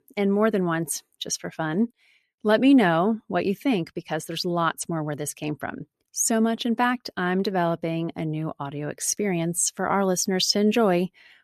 and more than once just for fun. Let me know what you think because there's lots more where this came from. So much, in fact, I'm developing a new audio experience for our listeners to enjoy